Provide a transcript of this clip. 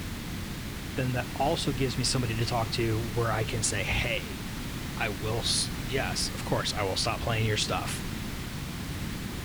then that also gives me somebody to talk to where I can say, hey, I will, yes, of course, I will stop playing your stuff.